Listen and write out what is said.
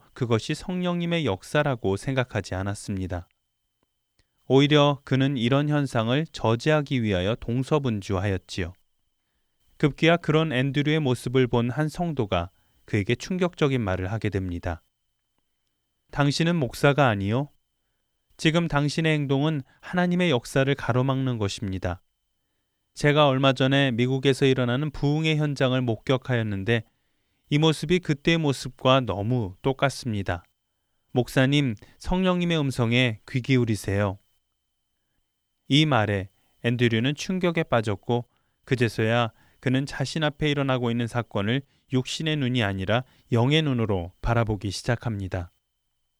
그것이 성령님의 역사라고 생각하지 않았습니다. 오히려 그는 이런 현상을 저지하기 위하여 동서분주 하였지요. 급기야 그런 앤드류의 모습을 본한 성도가 그에게 충격적인 말을 하게 됩니다. 당신은 목사가 아니요. 지금 당신의 행동은 하나님의 역사를 가로막는 것입니다. 제가 얼마 전에 미국에서 일어나는 부흥의 현장을 목격하였는데 이 모습이 그때의 모습과 너무 똑같습니다. 목사님, 성령님의 음성에 귀 기울이세요. 이 말에 앤드류는 충격에 빠졌고, 그제서야 그는 자신 앞에 일어나고 있는 사건을 육신의 눈이 아니라 영의 눈으로 바라보기 시작합니다.